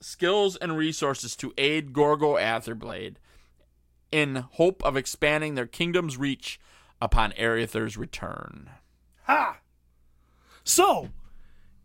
skills, and resources to aid Gorgo Atherblade. In hope of expanding their kingdom's reach upon Arethr's return. Ha! So,